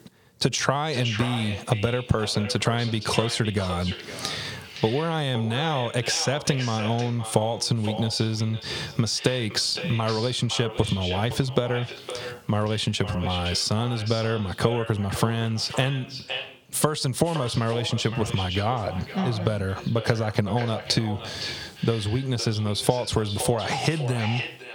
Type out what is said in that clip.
to try and be a better person, to try and be closer to God. But where I am now accepting my own faults and weaknesses and mistakes, my relationship with my wife is better. My relationship with my son is better, my coworkers, my friends. And first and foremost, my relationship with my God mm-hmm. is better because I can own up to those weaknesses and those faults. Whereas before I hid them